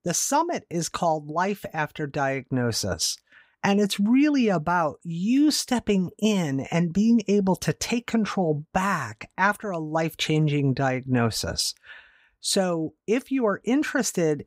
The summit is called Life After Diagnosis, and it's really about you stepping in and being able to take control back after a life changing diagnosis. So, if you are interested,